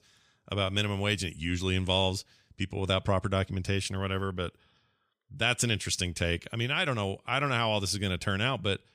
about minimum wage. and It usually involves people without proper documentation or whatever. But that's an interesting take. I mean, I don't know, I don't know how all this is going to turn out. But